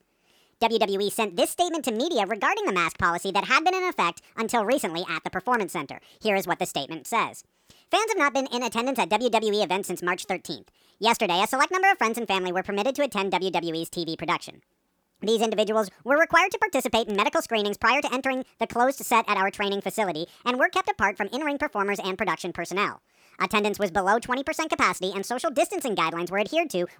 WWE sent this statement to media regarding the mask policy that had been in effect until recently at the Performance Center. Here is what the statement says Fans have not been in attendance at WWE events since March 13th. Yesterday, a select number of friends and family were permitted to attend WWE's TV production. These individuals were required to participate in medical screenings prior to entering the closed set at our training facility and were kept apart from in ring performers and production personnel. Attendance was below 20% capacity and social distancing guidelines were adhered to